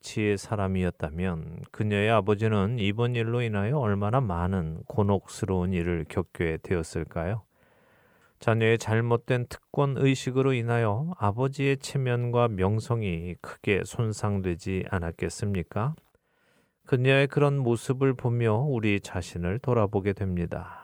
사람이었다면 그녀의 아버지는 이번 일로 인하여 얼마나 많은 곤혹스러운 일을 겪게 되었을까요? 자녀의 잘못된 특권 의식으로 인하여 아버지의 체면과 명성이 크게 손상되지 않았겠습니까? 그녀의 그런 모습을 보며 우리 자신을 돌아보게 됩니다.